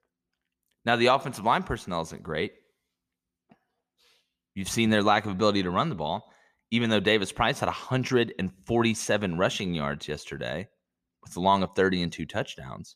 Now the offensive line personnel isn't great. You've seen their lack of ability to run the ball, even though Davis Price had 147 rushing yards yesterday with a long of 30 and two touchdowns,